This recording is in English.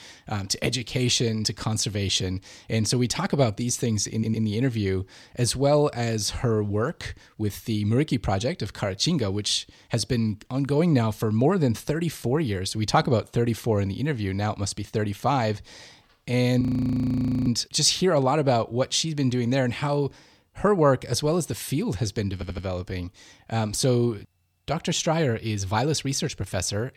um, to education, to conservation. And so we talk about these things in the interview, as well as her work with the Muriki Project of Karachinga, which has been ongoing now for more than 34 years. We talk about 34 in the interview. Now it must be 35, and just hear a lot about what she's been doing there and how her work, as well as the field, has been developing. Um, so Dr. Stryer is Vilas Research Professor